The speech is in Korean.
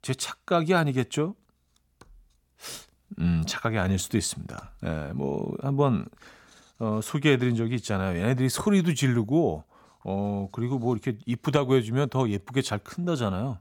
제 착각이 아니겠죠? 음, 착각이 아닐 수도 있습니다. 예, 네, 뭐, 한번. 어, 소개해드린 적이 있잖아요. 얘네들이 소리도 지르고, 어, 그리고 뭐 이렇게 이쁘다고 해주면 더 예쁘게 잘 큰다잖아요.